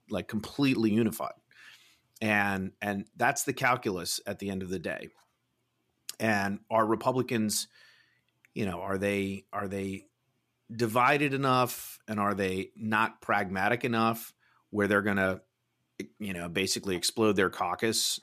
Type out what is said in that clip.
like completely unified. and And that's the calculus at the end of the day and are republicans, you know, are they, are they divided enough and are they not pragmatic enough where they're going to, you know, basically explode their caucus